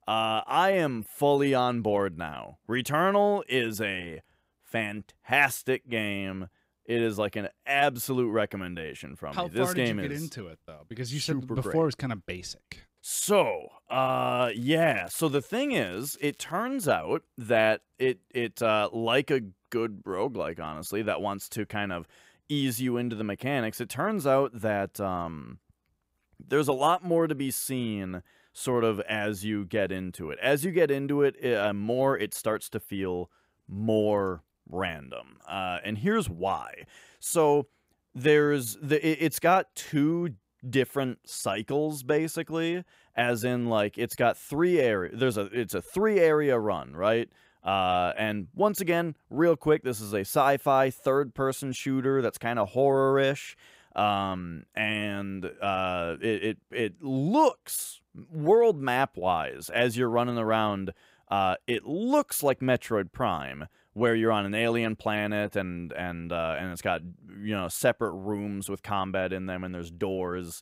Uh, I am fully on board now. Returnal is a fantastic game. It is like an absolute recommendation from How me. How far this did game you get into it though? Because you super said before great. it was kind of basic. So, uh, yeah. So the thing is, it turns out that it it uh, like a good roguelike, honestly that wants to kind of ease you into the mechanics. It turns out that um there's a lot more to be seen. Sort of as you get into it, as you get into it, it uh, more, it starts to feel more random. Uh, and here's why. So, there's the it, it's got two different cycles basically, as in, like, it's got three area. There's a it's a three area run, right? Uh, and once again, real quick, this is a sci fi third person shooter that's kind of horror ish. Um, and uh, it, it, it looks world map wise as you're running around uh, it looks like Metroid Prime where you're on an alien planet and and uh, and it's got you know separate rooms with combat in them and there's doors